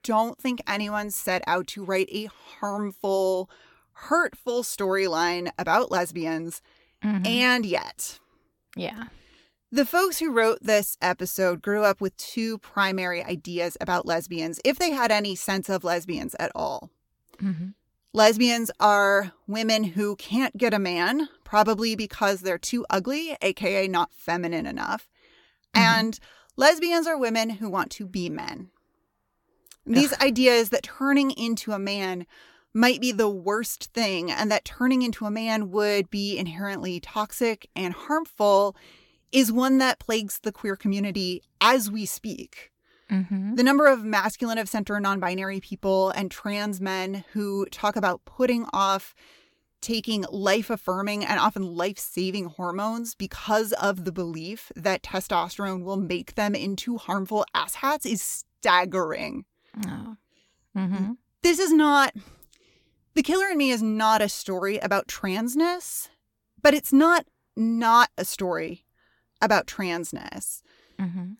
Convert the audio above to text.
don't think anyone set out to write a harmful, hurtful storyline about lesbians. Mm-hmm. And yet, yeah. The folks who wrote this episode grew up with two primary ideas about lesbians, if they had any sense of lesbians at all. Mm-hmm. Lesbians are women who can't get a man, probably because they're too ugly, aka not feminine enough. Mm-hmm. And Lesbians are women who want to be men. These Ugh. ideas that turning into a man might be the worst thing and that turning into a man would be inherently toxic and harmful is one that plagues the queer community as we speak. Mm-hmm. The number of masculine of center non binary people and trans men who talk about putting off Taking life affirming and often life saving hormones because of the belief that testosterone will make them into harmful asshats is staggering. Oh. Mm-hmm. This is not, The Killer in Me is not a story about transness, but it's not, not a story about transness.